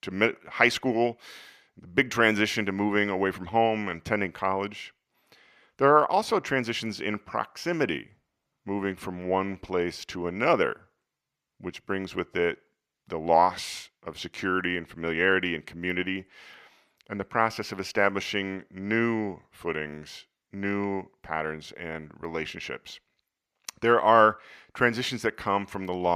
to mi- high school, the big transition to moving away from home and attending college. There are also transitions in proximity. Moving from one place to another, which brings with it the loss of security and familiarity and community, and the process of establishing new footings, new patterns, and relationships. There are transitions that come from the